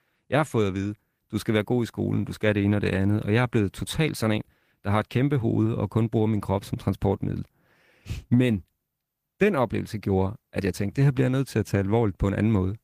Jeg har fået at vide, du skal være god i skolen, du skal have det ene og det andet. Og jeg er blevet totalt sådan en, der har et kæmpe hoved og kun bruger min krop som transportmiddel. Men den oplevelse gjorde, at jeg tænkte, det her bliver nødt til at tage alvorligt på en anden måde.